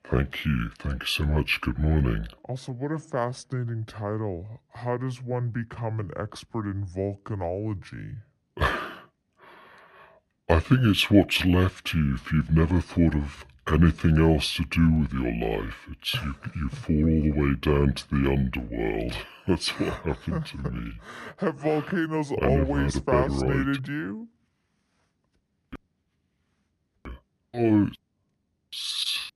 Thank you. Thank you so much. Good morning. Also, what a fascinating title. How does one become an expert in volcanology? I think it's what's left to you if you've never thought of anything else to do with your life. It's you, you fall all the way down to the underworld. That's what happened to me. Have volcanoes I always fascinated you? Idea. Oh,